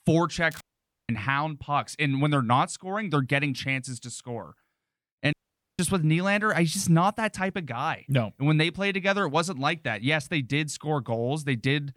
forecheck and hound pucks. And when they're not scoring, they're getting chances to score. And just with Nylander, he's just not that type of guy. No. And when they played together, it wasn't like that. Yes, they did score goals. They did